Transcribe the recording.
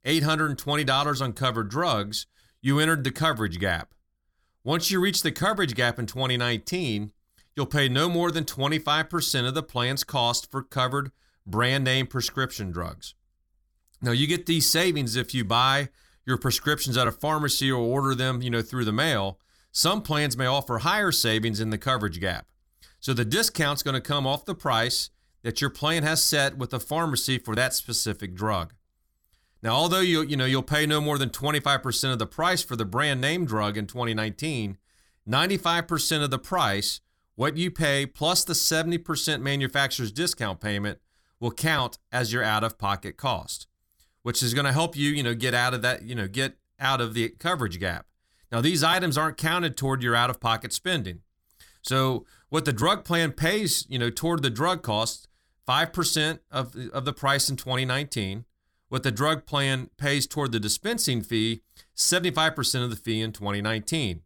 on covered drugs, you entered the coverage gap. Once you reach the coverage gap in 2019, you'll pay no more than 25% of the plan's cost for covered brand-name prescription drugs. Now, you get these savings if you buy your prescriptions at a pharmacy or order them, you know, through the mail. Some plans may offer higher savings in the coverage gap. So the discount's going to come off the price that your plan has set with the pharmacy for that specific drug. Now although you you know you'll pay no more than 25% of the price for the brand name drug in 2019 95% of the price what you pay plus the 70% manufacturer's discount payment will count as your out of pocket cost which is going to help you you know get out of that you know get out of the coverage gap now these items aren't counted toward your out of pocket spending so what the drug plan pays you know toward the drug cost 5% of of the price in 2019 what the drug plan pays toward the dispensing fee, 75% of the fee in 2019.